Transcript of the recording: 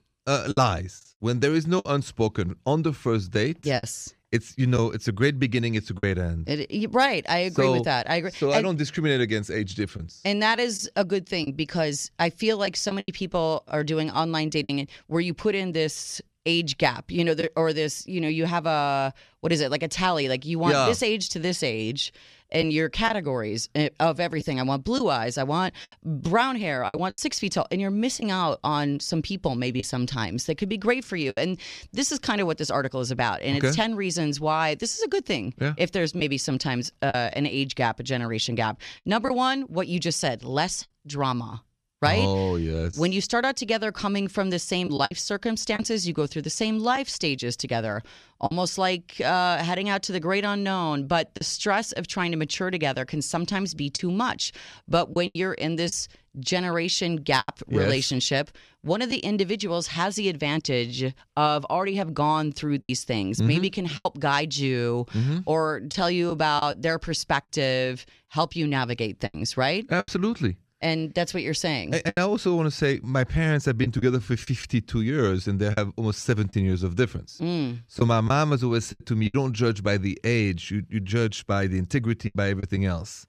uh, lies when there is no unspoken on the first date yes it's you know it's a great beginning it's a great end it, right i agree so, with that i agree so and, i don't discriminate against age difference and that is a good thing because i feel like so many people are doing online dating where you put in this Age gap, you know, there, or this, you know, you have a, what is it, like a tally, like you want yeah. this age to this age and your categories of everything. I want blue eyes, I want brown hair, I want six feet tall. And you're missing out on some people maybe sometimes that could be great for you. And this is kind of what this article is about. And okay. it's 10 reasons why this is a good thing yeah. if there's maybe sometimes uh, an age gap, a generation gap. Number one, what you just said less drama right oh yes when you start out together coming from the same life circumstances you go through the same life stages together almost like uh, heading out to the great unknown but the stress of trying to mature together can sometimes be too much but when you're in this generation gap yes. relationship one of the individuals has the advantage of already have gone through these things mm-hmm. maybe can help guide you mm-hmm. or tell you about their perspective help you navigate things right absolutely and that's what you're saying and i also want to say my parents have been together for 52 years and they have almost 17 years of difference mm. so my mom has always said to me you don't judge by the age you, you judge by the integrity by everything else